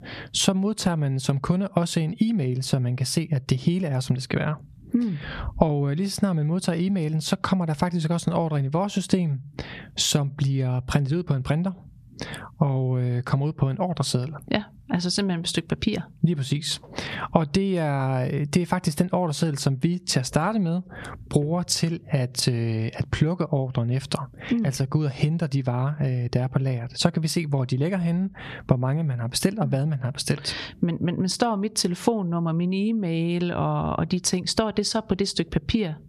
så modtager man som kunde også en e-mail, så man kan se, at det hele er, som det skal være. Mm. Og lige så snart man modtager e-mailen, så kommer der faktisk også en ordre ind i vores system, som bliver printet ud på en printer, og kommer ud på en ordreseddel. Ja. Altså simpelthen et stykke papir? Lige præcis. Og det er, det er faktisk den orderseddel, som vi til at starte med, bruger til at, øh, at plukke ordren efter. Mm. Altså gå ud og hente de varer, øh, der er på lageret. Så kan vi se, hvor de ligger henne, hvor mange man har bestilt, og hvad man har bestilt. Men, men, men står mit telefonnummer, min e-mail og, og de ting, står det så på det stykke papir,